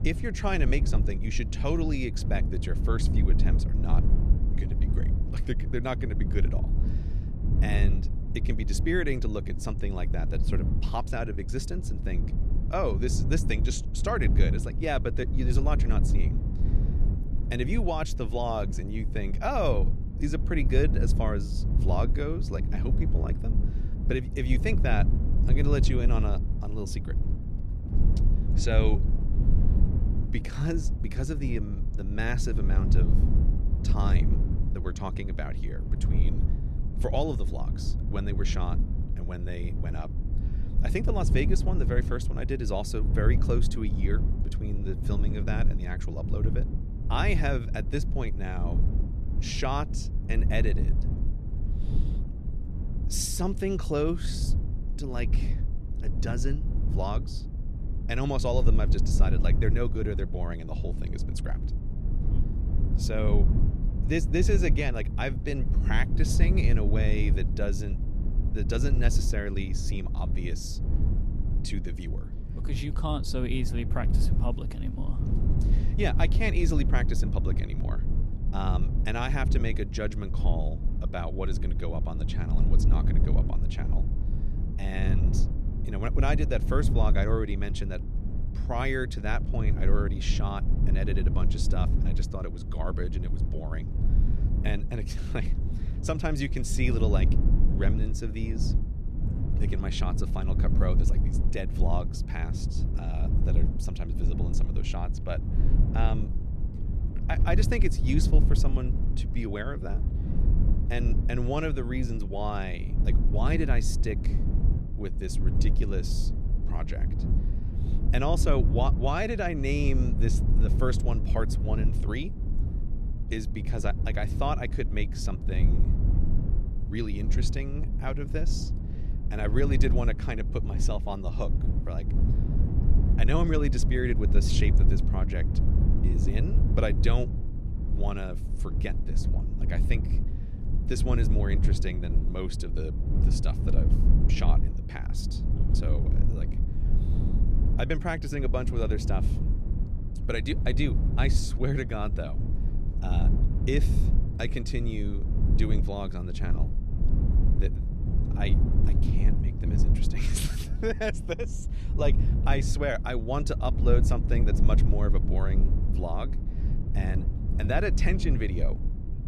if you're trying to make something you should totally expect that your first few attempts are not going to be great like they're, they're not going to be good at all and it can be dispiriting to look at something like that that sort of pops out of existence and think oh this this thing just started good. it's like yeah, but there's a lot you're not seeing And if you watch the vlogs and you think, oh these are pretty good as far as vlog goes like I hope people like them but if, if you think that, I'm gonna let you in on a, on a little secret. So because because of the the massive amount of time that we're talking about here between for all of the vlogs when they were shot and when they went up, I think the Las Vegas one, the very first one I did is also very close to a year between the filming of that and the actual upload of it. I have at this point now shot and edited something close to like a dozen vlogs, and almost all of them I've just decided like they're no good or they're boring and the whole thing has been scrapped. Hmm. So this this is again like I've been practicing in a way that doesn't that doesn't necessarily seem obvious to the viewer because you can't so easily practice in public anymore yeah i can't easily practice in public anymore um, and i have to make a judgment call about what is going to go up on the channel and what's not going to go up on the channel and you know when, when i did that first vlog i'd already mentioned that prior to that point i'd already shot and edited a bunch of stuff and i just thought it was garbage and it was boring and and it, like, sometimes you can see little like remnants of these like in my shots of final cut pro there's like these dead vlogs past uh, that are sometimes visible in some of those shots but um i i just think it's useful for someone to be aware of that and and one of the reasons why like why did i stick with this ridiculous project and also why, why did i name this the first one parts 1 and 3 is because i like i thought i could make something really interesting out of this. And I really did want to kind of put myself on the hook for like I know I'm really dispirited with the shape that this project is in, but I don't wanna forget this one. Like I think this one is more interesting than most of the the stuff that I've shot in the past. Mm-hmm. So like I've been practicing a bunch with other stuff, but I do I do, I swear to God though, uh if I continue Doing vlogs on the channel that I I can't make them as interesting as this. Like I swear, I want to upload something that's much more of a boring vlog. And and that attention video,